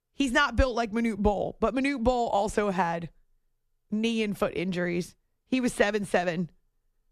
He's not built like Manute Bull, but Manute Bull also had knee and foot injuries. He was seven seven.